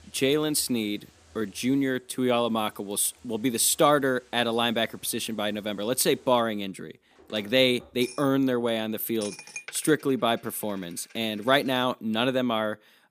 jalen sneed or junior tuyalamaka will, will be the starter at a linebacker position by november let's say barring injury like they they earn their way on the field strictly by performance and right now none of them are